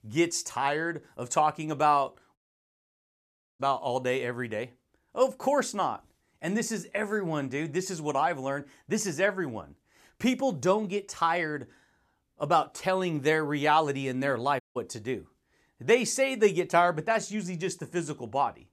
gets tired of talking about about all day, every day? of course not and this is everyone dude this is what i've learned this is everyone people don't get tired about telling their reality and their life what to do they say they get tired but that's usually just the physical body